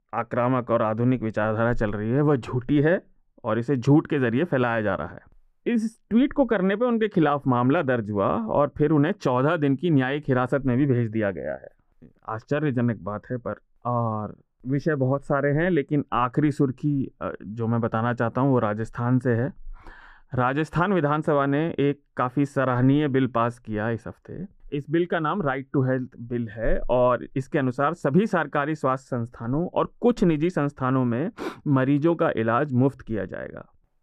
आक्रामक और आधुनिक विचारधारा चल रही है वह झूठी है और इसे झूठ के ज़रिए फैलाया जा रहा है इस ट्वीट को करने पर उनके खिलाफ मामला दर्ज हुआ और फिर उन्हें चौदह दिन की न्यायिक हिरासत में भी भेज दिया गया है आश्चर्यजनक बात है पर और विषय बहुत सारे हैं लेकिन आखिरी सुर्खी जो मैं बताना चाहता हूं वो राजस्थान से है राजस्थान विधानसभा ने एक काफी सराहनीय बिल पास किया इस हफ्ते इस बिल का नाम राइट टू हेल्थ बिल है और इसके अनुसार सभी सरकारी स्वास्थ्य संस्थानों और कुछ निजी संस्थानों में मरीजों का इलाज मुफ्त किया जाएगा